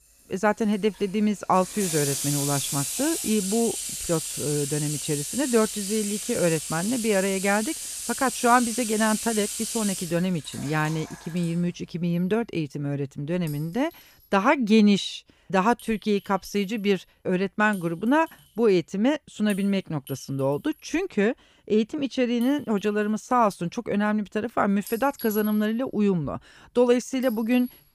zaten hedeflediğimiz 600 öğretmene ulaşmaktı. Bu pilot dönem içerisinde 452 öğretmenle bir araya geldik. Fakat şu an bize gelen talep bir sonraki dönem için yani 2023-2024 eğitim öğretim döneminde daha geniş, daha Türkiye'yi kapsayıcı bir öğretmen grubuna bu eğitimi sunabilmek noktasında oldu. Çünkü eğitim içeriğinin hocalarımız sağ olsun çok önemli bir tarafı var. Müfredat kazanımlarıyla uyumlu. Dolayısıyla bugün